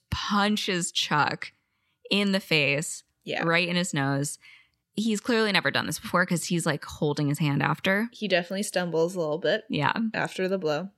punches Chuck in the face, yeah. right in his nose. He's clearly never done this before because he's like holding his hand after. He definitely stumbles a little bit. Yeah. After the blow.